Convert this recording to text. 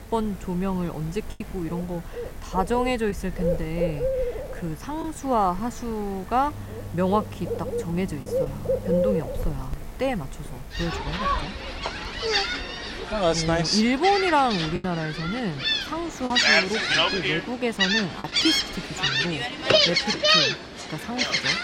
조명을 언제 키고 이런 거다 정해져 있을 텐데, 그 상수와 하수가 명확히 딱 정해져 있어야, 변동이 없어야, 때에 맞춰서 보여주고 하겠죠? 어~ 일본이랑 우리나라에서는 상수하수로 부르고 외국에서는 아티스트 기준으로 레프트 그러니까 상수죠.